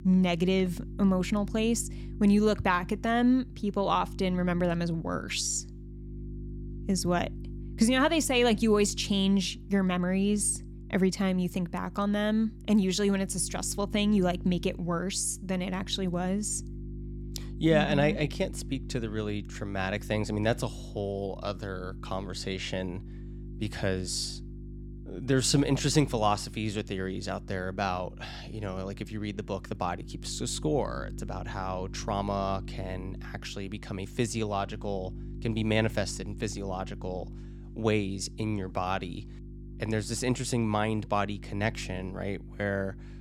Negative emotional place when you look back at them, people often remember them as worse. Is what because you know how they say, like, you always change your memories every time you think back on them, and usually when it's a stressful thing, you like make it worse than it actually was. Yeah, mm-hmm. and I, I can't speak to the really traumatic things, I mean, that's a whole other conversation because there's some interesting philosophies or theories out there about you know like if you read the book the body keeps the score it's about how trauma can actually become a physiological can be manifested in physiological ways in your body and there's this interesting mind body connection right where